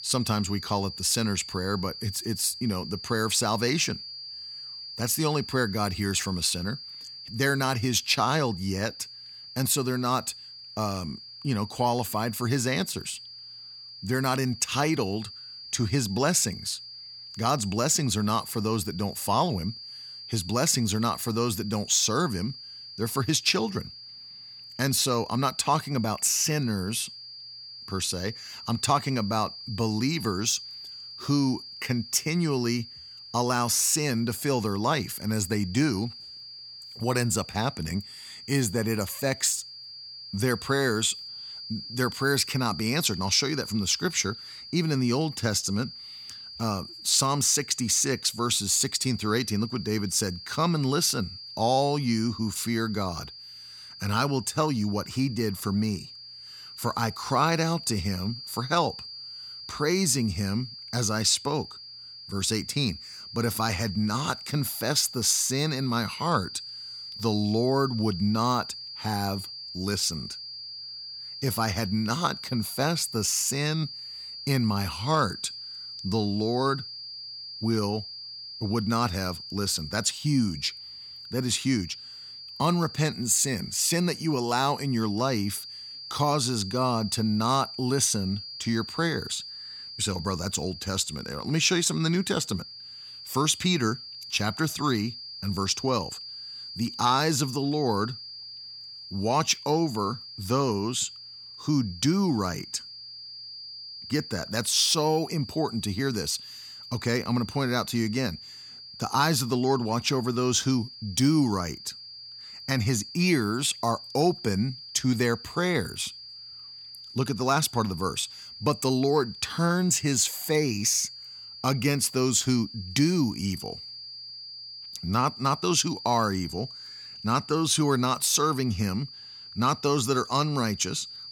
Sometimes we call it the sinner's prayer, but it's it's you know the prayer of salvation. That's the only prayer God hears from a sinner. They're not his child yet, and so they're not um, you know qualified for his answers. They're not entitled to his blessings. God's blessings are not for those that don't follow him. His blessings are not for those that don't serve him. They're for his children. And so I'm not talking about sinners per se. I'm talking about believers who continually allow sin to fill their life. And as they do, what ends up happening is that it affects their prayers. Their prayers cannot be answered. And I'll show you that from the scripture. Even in the Old Testament, uh, Psalm 66, verses 16 through 18, look what David said Come and listen, all you who fear God, and I will tell you what he did for me. For I cried out to him for help, praising him as I spoke. Verse 18 But if I had not confessed the sin in my heart, the Lord would not have listened. If I had not confessed the sin in my heart, the Lord will, would not have listened. That's huge. That is huge. Unrepentant sin, sin that you allow in your life causes God to not listen to your prayers. You say, oh, brother, that's Old Testament. Let me show you something in the New Testament. First Peter chapter 3 and verse 12. The eyes of the Lord watch over those who do right. Get that? That's so important to hear this. Okay, I'm gonna point it out to you again. The eyes of the Lord watch over those who do right, and his ears are open to their prayers. Look at the last part of the verse. But the Lord turns his face against those who do evil. Not, not those who are evil, not those who are not serving him, not those that are unrighteous.